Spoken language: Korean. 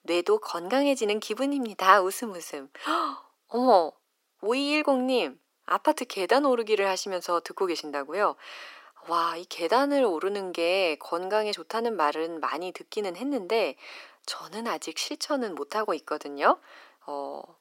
뇌도 건강해지는 기분입니다. 웃음 웃음. 어머. 5210님, 아파트 계단 오르기를 하시면서 듣고 계신다고요? 와, 이 계단을 오르는 게 건강에 좋다는 말은 많이 듣기는 했는데, 저는 아직 실천은 못하고 있거든요. 어,